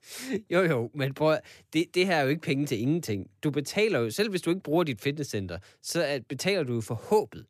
jo, jo, men bror, det, det, her er jo ikke penge til ingenting. Du betaler jo, selv hvis du ikke bruger dit fitnesscenter, så betaler du jo for håbet,